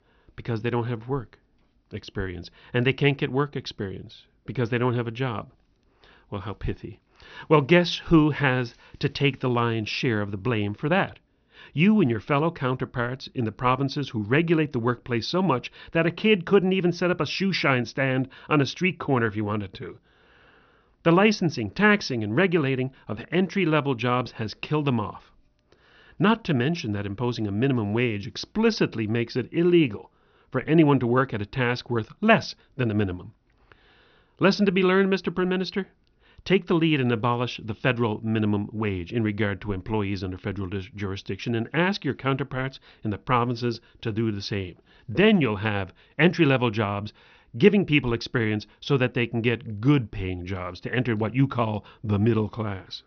because they don't have work experience, and they can't get work experience because they don't have a job. Well, how pithy. Well, guess who has to take the lion's share of the blame for that? You and your fellow counterparts in the provinces who regulate the workplace so much that a kid couldn't even set up a shoeshine stand on a street corner if he wanted to. The licensing, taxing, and regulating of entry level jobs has killed them off. Not to mention that imposing a minimum wage explicitly makes it illegal for anyone to work at a task worth less than the minimum. Lesson to be learned, mister Prime Minister? Take the lead and abolish the federal minimum wage in regard to employees under federal dis- jurisdiction and ask your counterparts in the provinces to do the same. Then you'll have entry level jobs, giving people experience so that they can get good paying jobs to enter what you call the middle class.